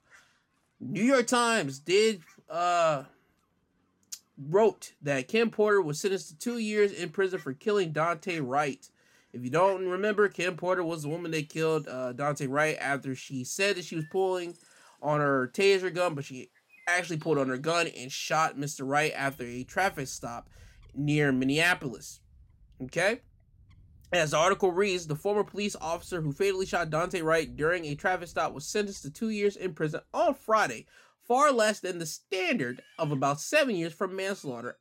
New York Times did, uh, wrote that Kim Porter was sentenced to two years in prison for killing Dante Wright. If you don't remember, Kim Porter was the woman that killed uh, Dante Wright after she said that she was pulling on her taser gun, but she actually pulled on her gun and shot Mr. Wright after a traffic stop near Minneapolis. Okay? As the article reads, the former police officer who fatally shot Dante Wright during a traffic stop was sentenced to two years in prison on Friday, far less than the standard of about seven years for manslaughter,